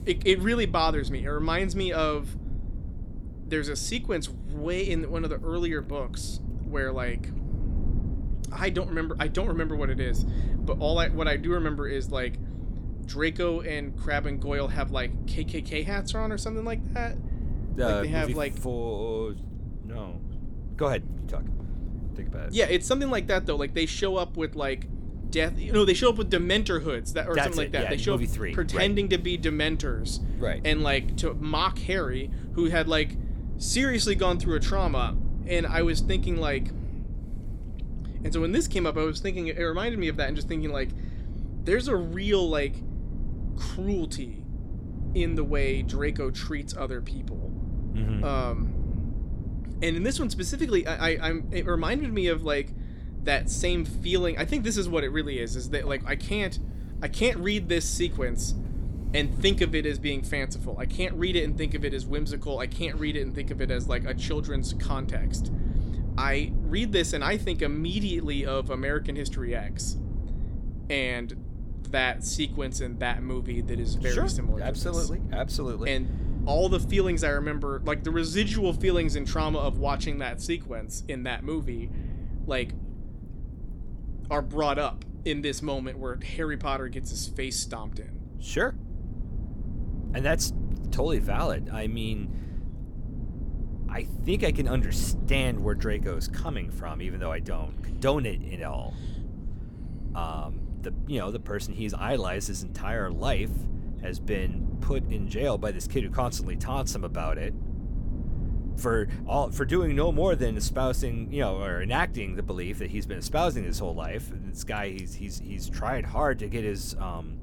it, it really bothers me it reminds me of there's a sequence way in one of the earlier books where like i don't remember i don't remember what it is but all i what i do remember is like Draco and Crab and Goyle have like KKK hats are on or something like that. Like uh, they have movie like four no. Go ahead. You talk. I'll think about it. Yeah, it's something like that though. Like they show up with like death you No, know, they show up with dementor hoods that, or That's something it. like that. Yeah, they show movie up three. pretending right. to be dementors. Right. And like to mock Harry, who mm-hmm. had like seriously gone through a trauma. And I was thinking like And so when this came up, I was thinking it reminded me of that, and just thinking like, there's a real like cruelty in the way draco treats other people mm-hmm. um and in this one specifically I, I i'm it reminded me of like that same feeling i think this is what it really is is that like i can't i can't read this sequence and think of it as being fanciful i can't read it and think of it as whimsical i can't read it and think of it as like a children's context i read this and i think immediately of american history x and that sequence in that movie that is very sure, similar to absolutely this. absolutely and all the feelings i remember like the residual feelings and trauma of watching that sequence in that movie like are brought up in this moment where harry potter gets his face stomped in sure and that's totally valid i mean i think i can understand where draco is coming from even though i don't condone it in all um, the you know the person he's idolized his entire life has been put in jail by this kid who constantly taunts him about it for all, for doing no more than espousing you know or enacting the belief that he's been espousing his whole life. And this guy he's, he's, he's tried hard to get his um,